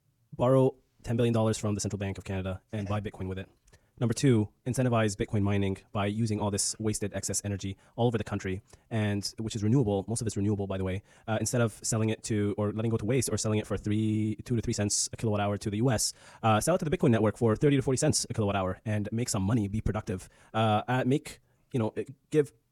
borrow $10 billion from the Central Bank of Canada and buy Bitcoin with it. Number two, incentivize Bitcoin mining by using all this wasted excess energy all over the country and which is renewable most of it's renewable by the way uh, instead of selling it to or letting go to waste or selling it for three two to three cents a kilowatt hour to the us uh, sell it to the bitcoin network for 30 to 40 cents a kilowatt hour and make some money be productive uh, uh, make you know give